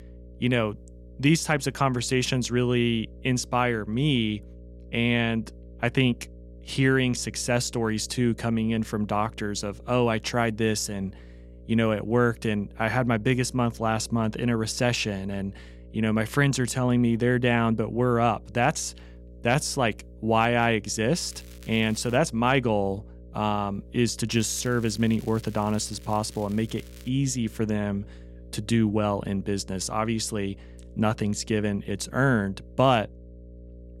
you know, these types of conversations really inspire me. And I think. Hearing success stories too coming in from doctors of, oh, I tried this and, you know, it worked. And I had my biggest month last month in a recession. And, you know, my friends are telling me they're down, but we're up. That's, that's like why I exist. And so that's my goal um, is to just serve as many orthodontists as possible and make it easy for them to do well in business. Obviously, nothing's given, it's earned. But